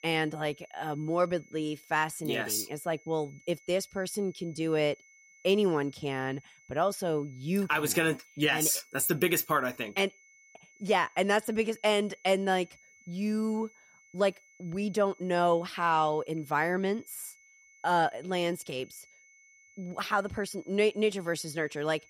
and like uh, morbidly fascinating yes. it's like well if this person can do it anyone can but also you can. i was gonna yes and, that's the biggest part i think and yeah and that's the biggest and and like you like we don't know how environments uh landscapes how the person nature versus nurture like